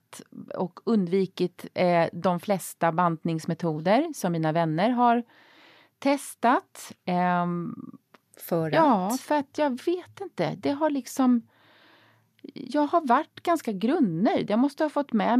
och undvikit de flesta bantningsmetoder som mina vänner har testat. För Ja, för att jag vet inte. Det har liksom... Jag har varit ganska grundnöjd. Jag måste ha fått med